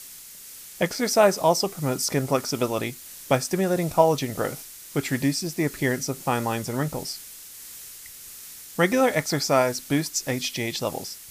Exercise also promotes skin flexibility by stimulating collagen growth, which reduces the appearance of fine lines and wrinkles. Regular exercise boosts HGH levels.